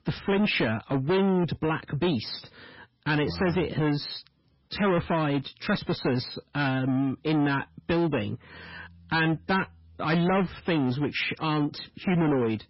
the Flincher, a winged black beast, and it wow. says it has terrified trespassers um, in that building. And that I love things which aren't humanoid